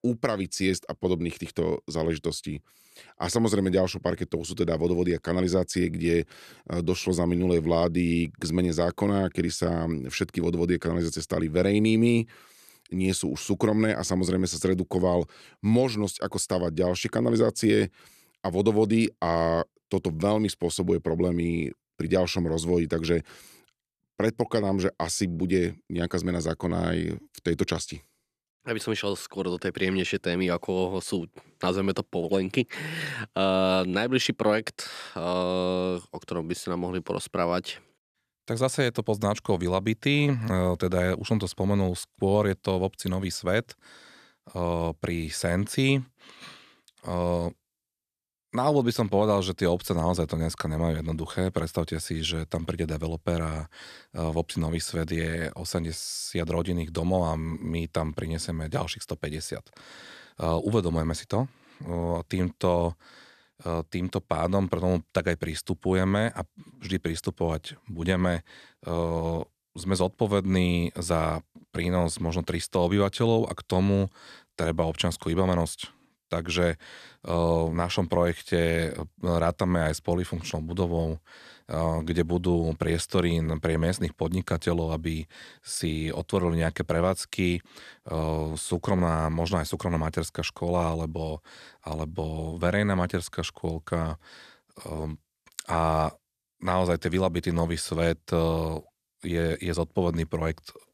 úpravy ciest a podobných týchto záležitostí. A samozrejme ďalšou parketou sú teda vodovody a kanalizácie, kde došlo za minulej vlády k zmene zákona, kedy sa všetky vodovody a kanalizácie stali verejnými, nie sú už súkromné a samozrejme sa zredukoval možnosť, ako stavať ďalšie kanalizácie a vodovody a toto veľmi spôsobuje problémy pri ďalšom rozvoji, takže... Predpokladám, že asi bude nejaká zmena zákona aj v tejto časti. Ja by som išiel skôr do tej príjemnejšej témy, ako sú, nazveme to povolenky. Uh, najbližší projekt, uh, o ktorom by ste nám mohli porozprávať. Tak zase je to pod značkou VILABITY, uh, Teda ja, už som to spomenul skôr, je to v obci Nový svet uh, pri Senci. Uh, na úvod by som povedal, že tie obce naozaj to dneska nemajú jednoduché. Predstavte si, že tam príde developer a v obci Nový svet je 80 rodinných domov a my tam prinesieme ďalších 150. Uvedomujeme si to. Týmto, týmto pádom k tomu tak aj pristupujeme a vždy pristupovať budeme. Sme zodpovední za prínos možno 300 obyvateľov a k tomu treba občanskú ibamenosť, Takže v našom projekte rátame aj s polifunkčnou budovou, kde budú priestory pre miestných podnikateľov, aby si otvorili nejaké prevádzky, súkromná, možno aj súkromná materská škola, alebo, alebo verejná materská škôlka. A naozaj tie vylabity nový svet je, je zodpovedný projekt